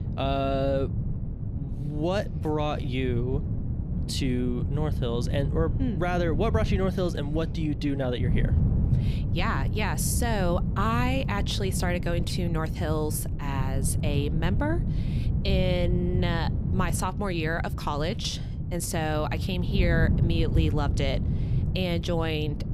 Uh, what brought you to North Hills and, or hmm. rather, what brought you to North Hills and what do you do now that you're here? Yeah, yeah. So I actually started going to North Hills as a member in uh, my sophomore year of college. And so I came here, immediately loved it, and joined